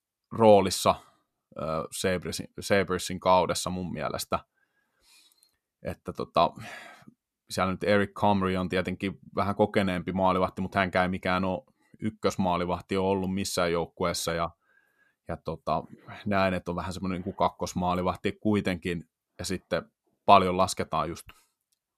roolissa Sabresin, Sabresin kaudessa mun mielestä. Että tota, siellä nyt Eric Comrie on tietenkin vähän kokeneempi maalivahti, mutta hän käy mikään ole ykkösmaalivahti ollut missään joukkueessa ja, ja tota, näin, että on vähän semmoinen niin kuin kakkosmaalivahti kuitenkin ja sitten paljon lasketaan just